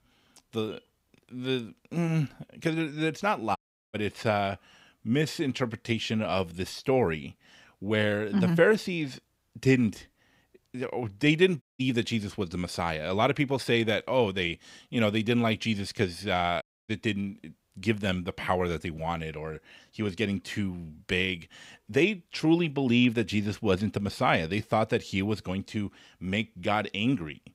the the mm, cuz it's not lies but it's a misinterpretation of the story where mm-hmm. the pharisees didn't they didn't believe that Jesus was the messiah a lot of people say that oh they you know they didn't like Jesus cuz uh, cuz it didn't Give them the power that they wanted, or he was getting too big. They truly believed that Jesus wasn't the Messiah. They thought that he was going to make God angry,